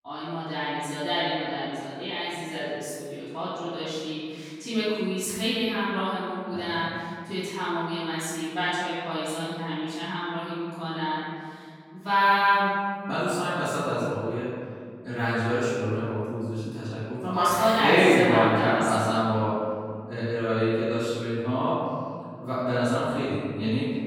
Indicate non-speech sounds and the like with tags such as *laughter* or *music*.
آی ناده علیزاده علی ناده علیزاده عزیز از استودیو تاد رو داشتیم تیم کویز خیلی همراهمون بودن *applause* توی تمامی مسیر بچه های پایزان که همیشه همراهی میکنن و من دوستان این وسط از آقای رنجبر شورابی هم بابت با حضورش تشکر کنم خیلی حال کردم اصلا با ارائه‌ای که داشت و اینها و به نظرم خیلی یعنی